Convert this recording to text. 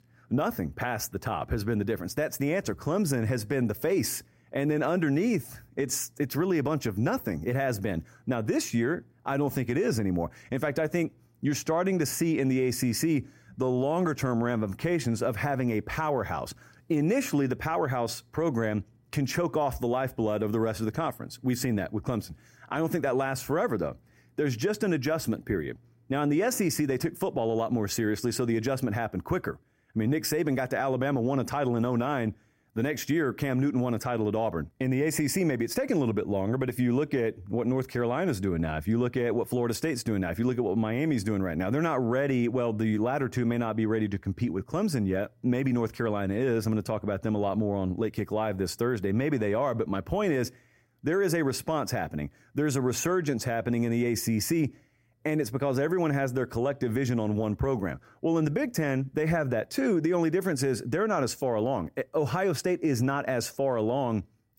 Nothing past the top has been the difference. That's the answer. Clemson has been the face. And then underneath, it's, it's really a bunch of nothing. It has been. Now, this year, I don't think it is anymore. In fact, I think you're starting to see in the ACC the longer term ramifications of having a powerhouse. Initially, the powerhouse program can choke off the lifeblood of the rest of the conference. We've seen that with Clemson. I don't think that lasts forever, though. There's just an adjustment period. Now, in the SEC, they took football a lot more seriously, so the adjustment happened quicker. I mean, Nick Saban got to Alabama, won a title in 2009 the next year Cam Newton won a title at Auburn in the ACC maybe it's taken a little bit longer but if you look at what North Carolina's doing now if you look at what Florida State's doing now if you look at what Miami's doing right now they're not ready well the latter two may not be ready to compete with Clemson yet maybe North Carolina is i'm going to talk about them a lot more on Late Kick Live this Thursday maybe they are but my point is there is a response happening there's a resurgence happening in the ACC and it's because everyone has their collective vision on one program well in the big 10 they have that too the only difference is they're not as far along ohio state is not as far along